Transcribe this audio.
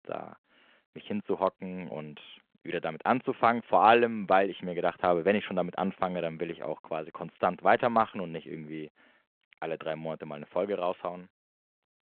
da mich hinzuhocken und wieder damit anzufangen, vor allem weil ich mir gedacht habe, wenn ich schon damit anfange, dann will ich auch quasi konstant weitermachen und nicht irgendwie alle drei Monate mal eine Folge raushauen.